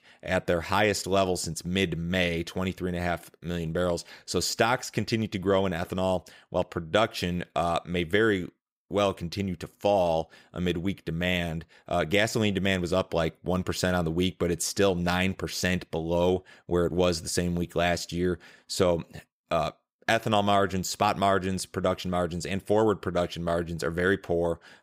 at their highest level since mid may 23.5 million barrels so stocks continue to grow in ethanol while production uh, may vary well, continue to fall amid weak demand. Uh, gasoline demand was up like one percent on the week, but it's still nine percent below where it was the same week last year. So, uh, ethanol margins, spot margins, production margins, and forward production margins are very poor.